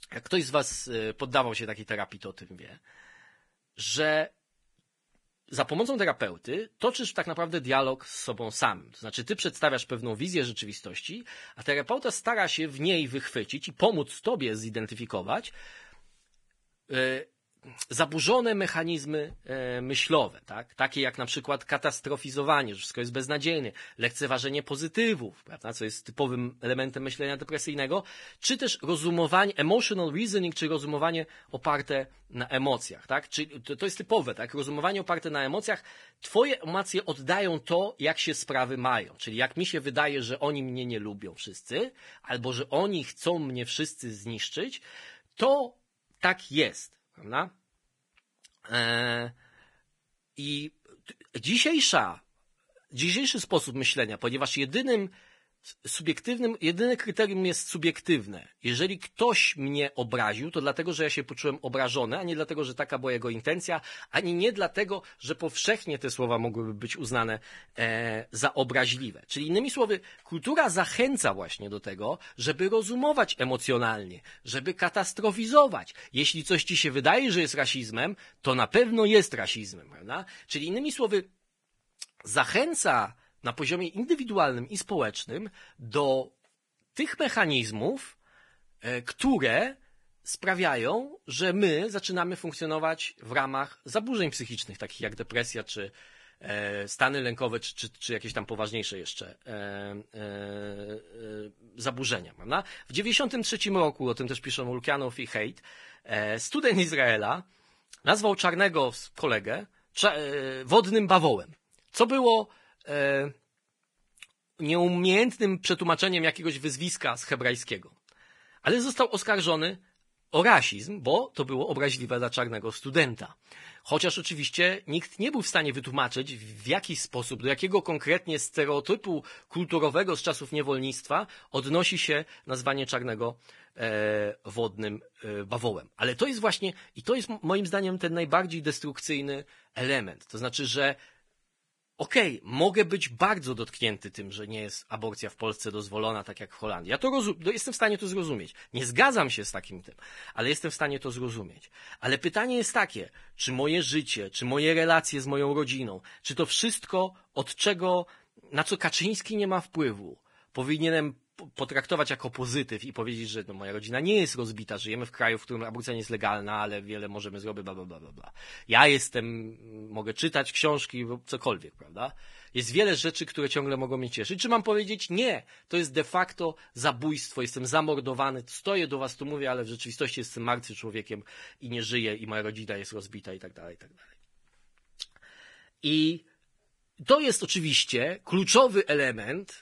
Jak ktoś z was poddawał się takiej terapii, to o tym wie, że za pomocą terapeuty toczysz tak naprawdę dialog z sobą sam. To znaczy, ty przedstawiasz pewną wizję rzeczywistości, a terapeuta stara się w niej wychwycić i pomóc tobie zidentyfikować. Yy. Zaburzone mechanizmy e, myślowe, tak? takie jak na przykład katastrofizowanie, że wszystko jest beznadziejne, lekceważenie pozytywów, prawda? co jest typowym elementem myślenia depresyjnego, czy też rozumowanie, emotional reasoning, czy rozumowanie oparte na emocjach. Tak? Czyli to, to jest typowe. Tak? Rozumowanie oparte na emocjach. Twoje emocje oddają to, jak się sprawy mają. Czyli jak mi się wydaje, że oni mnie nie lubią wszyscy, albo że oni chcą mnie wszyscy zniszczyć, to tak jest. I dzisiejsza, dzisiejszy sposób myślenia, ponieważ jedynym Subiektywnym, jedyne kryterium jest subiektywne. Jeżeli ktoś mnie obraził, to dlatego, że ja się poczułem obrażony, a nie dlatego, że taka była jego intencja, ani nie dlatego, że powszechnie te słowa mogłyby być uznane e, za obraźliwe. Czyli innymi słowy, kultura zachęca właśnie do tego, żeby rozumować emocjonalnie, żeby katastrofizować. Jeśli coś ci się wydaje, że jest rasizmem, to na pewno jest rasizmem. Prawda? Czyli innymi słowy, zachęca. Na poziomie indywidualnym i społecznym, do tych mechanizmów, które sprawiają, że my zaczynamy funkcjonować w ramach zaburzeń psychicznych, takich jak depresja, czy stany lękowe, czy, czy, czy jakieś tam poważniejsze jeszcze zaburzenia. Prawda? W 1993 roku, o tym też piszą Wulkianów i Heid, student Izraela nazwał czarnego kolegę wodnym bawołem. Co było Nieumiejętnym przetłumaczeniem jakiegoś wyzwiska z hebrajskiego. Ale został oskarżony o rasizm, bo to było obraźliwe dla czarnego studenta. Chociaż oczywiście nikt nie był w stanie wytłumaczyć, w jaki sposób do jakiego konkretnie stereotypu kulturowego z czasów niewolnictwa odnosi się nazwanie czarnego e, wodnym e, bawołem. Ale to jest właśnie i to jest moim zdaniem ten najbardziej destrukcyjny element. To znaczy, że Okej, okay, mogę być bardzo dotknięty tym, że nie jest aborcja w Polsce dozwolona, tak jak w Holandii. Ja to rozum- no, jestem w stanie to zrozumieć. Nie zgadzam się z takim tym, ale jestem w stanie to zrozumieć. Ale pytanie jest takie, czy moje życie, czy moje relacje z moją rodziną, czy to wszystko, od czego, na co Kaczyński nie ma wpływu, powinienem potraktować jako pozytyw i powiedzieć, że no, moja rodzina nie jest rozbita, żyjemy w kraju, w którym aborcja nie jest legalna, ale wiele możemy zrobić, bla bla, bla, bla, Ja jestem, mogę czytać książki, cokolwiek, prawda? Jest wiele rzeczy, które ciągle mogą mnie cieszyć. Czy mam powiedzieć? Nie. To jest de facto zabójstwo. Jestem zamordowany. Stoję do was, tu mówię, ale w rzeczywistości jestem martwy człowiekiem i nie żyję i moja rodzina jest rozbita i tak dalej, i tak dalej. I to jest oczywiście kluczowy element...